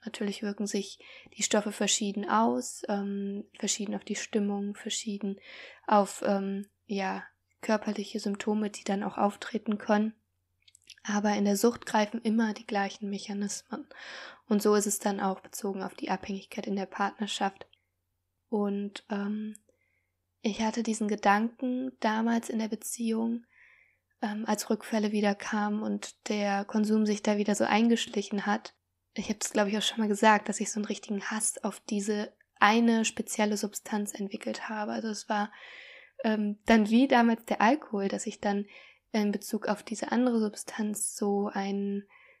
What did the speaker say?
Natürlich wirken sich die Stoffe verschieden aus, ähm, verschieden auf die Stimmung, verschieden auf, ähm, ja körperliche Symptome, die dann auch auftreten können. Aber in der Sucht greifen immer die gleichen Mechanismen. Und so ist es dann auch bezogen auf die Abhängigkeit in der Partnerschaft. Und ähm, ich hatte diesen Gedanken damals in der Beziehung, ähm, als Rückfälle wieder kamen und der Konsum sich da wieder so eingeschlichen hat. Ich habe es, glaube ich, auch schon mal gesagt, dass ich so einen richtigen Hass auf diese eine spezielle Substanz entwickelt habe. Also es war... Dann wie damals der Alkohol, dass ich dann in Bezug auf diese andere Substanz so ein,